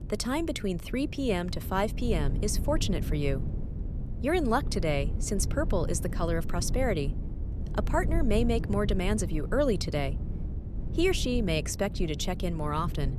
the time between 3 p.m. to 5 p.m. is fortunate for you. You're in luck today since purple is the color of prosperity. A partner may make more demands of you early today. He or she may expect you to check in more often,